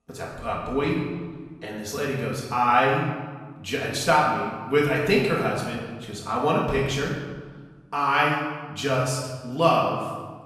what's that? Uh, Boyd, and this lady goes, "I and stop me with." I think her husband. She goes, "I want a picture. I just love."